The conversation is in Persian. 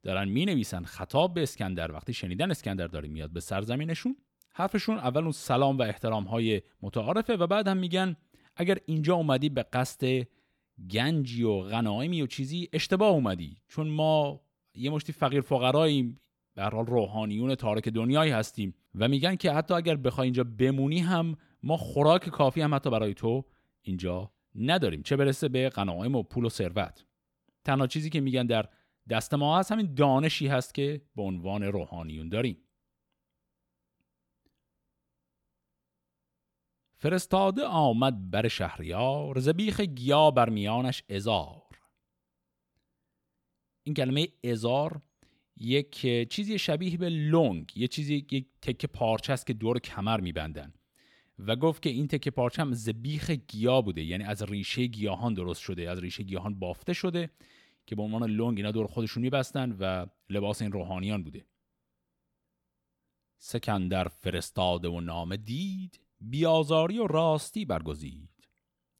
دارن می نویسن خطاب به اسکندر وقتی شنیدن اسکندر داری میاد به سرزمینشون حرفشون اول اون سلام و احترام های متعارفه و بعد هم میگن اگر اینجا اومدی به قصد گنجی و غنائمی و چیزی اشتباه اومدی چون ما یه مشتی فقیر فقراییم برال روحانیون تارک دنیایی هستیم و میگن که حتی اگر بخوای اینجا بمونی هم ما خوراک کافی هم حتی برای تو اینجا نداریم چه برسه به غنائم و پول و ثروت تنها چیزی که میگن در دست ما هست همین دانشی هست که به عنوان روحانیون داریم فرستاده آمد بر شهریار زبیخ گیا بر میانش ازار این کلمه ازار یک چیزی شبیه به لونگ یه چیزی یک تک پارچه است که دور کمر میبندن و گفت که این تک پارچه هم زبیخ گیا بوده یعنی از ریشه گیاهان درست شده از ریشه گیاهان بافته شده که به عنوان لونگ اینا دور خودشون میبستن و لباس این روحانیان بوده سکندر فرستاده و نامه دید بیازاری و راستی برگزید